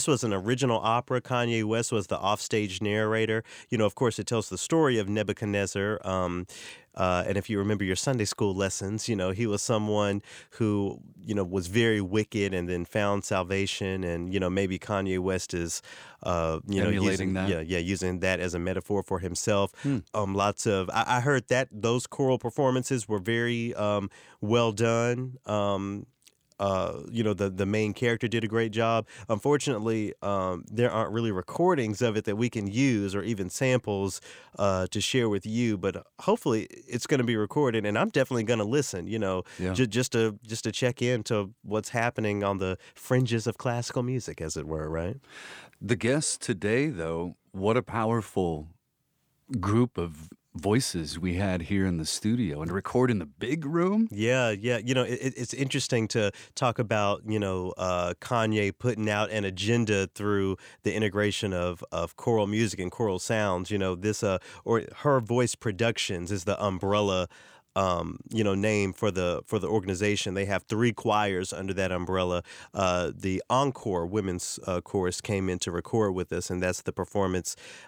was an original opera. Kanye West was the offstage narrator. You know, of course, it tells the story of Nebuchadnezzar. Um, uh, and if you remember your Sunday school lessons you know he was someone who you know was very wicked and then found salvation and you know maybe Kanye West is uh, you Emulating know using, that. yeah yeah using that as a metaphor for himself hmm. um, lots of I, I heard that those choral performances were very um, well done um uh, you know the the main character did a great job unfortunately um, there aren't really recordings of it that we can use or even samples uh, to share with you but hopefully it's going to be recorded and i'm definitely going to listen you know yeah. j- just to just to check into what's happening on the fringes of classical music as it were right the guests today though what a powerful group of Voices we had here in the studio and record in the big room. Yeah, yeah. You know, it, it's interesting to talk about. You know, uh, Kanye putting out an agenda through the integration of of choral music and choral sounds. You know, this uh, or her voice productions is the umbrella. Um, you know name for the for the organization they have three choirs under that umbrella uh, the encore women's uh, chorus came in to record with us and that's the performance uh,